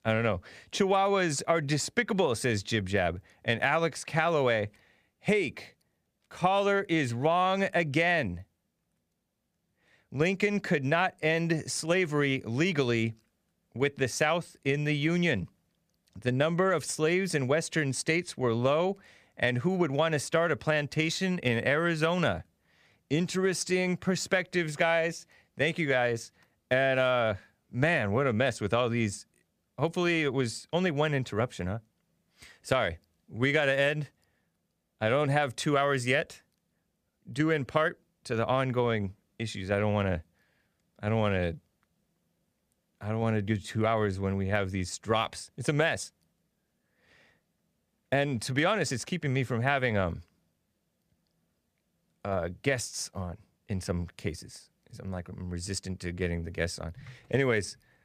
I don't know. Chihuahuas are despicable, says Jib Jab, and Alex Calloway, Hake caller is wrong again. Lincoln could not end slavery legally with the South in the Union. The number of slaves in Western states were low, and who would want to start a plantation in Arizona? Interesting perspectives, guys. Thank you, guys. And uh, man, what a mess with all these. Hopefully, it was only one interruption, huh? Sorry, we got to end. I don't have two hours yet, due in part to the ongoing issues i don't want to i don't want to i don't want to do two hours when we have these drops it's a mess and to be honest it's keeping me from having um uh guests on in some cases i'm like i'm resistant to getting the guests on anyways